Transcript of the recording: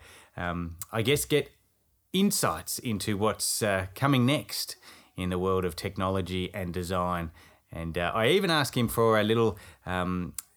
I guess, get insights into what's uh, coming next in the world of technology and design and uh, i even asked him for a little um,